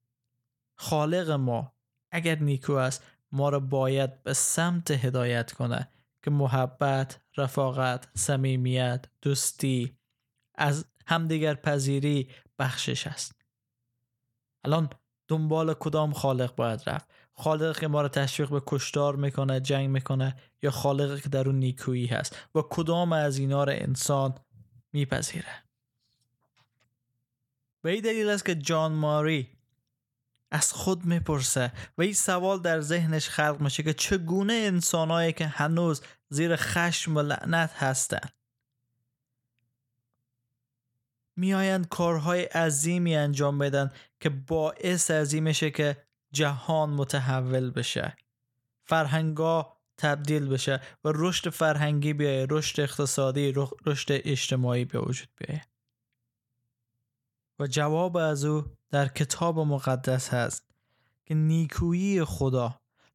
خالق ما اگر نیکو است ما را باید به سمت هدایت کنه که محبت رفاقت صمیمیت دوستی از همدیگر پذیری بخشش است الان دنبال کدام خالق باید رفت خالقی که ما را تشویق به کشتار میکنه جنگ میکنه یا خالقی که در اون نیکویی هست و کدام از اینا را انسان میپذیره به این دلیل است که جان ماری از خود میپرسه و این سوال در ذهنش خلق میشه که چگونه انسانایی که هنوز زیر خشم و لعنت هستند میایند کارهای عظیمی انجام بدن که باعث عظیم شه که جهان متحول بشه فرهنگا تبدیل بشه و رشد فرهنگی بیاید رشد اقتصادی رشد اجتماعی به بیا وجود بیای. و جواب از او در کتاب مقدس هست که نیکویی خدا